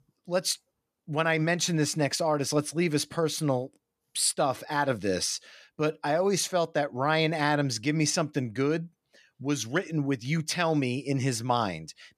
let's, when I mention this next artist, let's leave his personal stuff out of this. But I always felt that Ryan Adams' Give Me Something Good was written with You Tell Me in his mind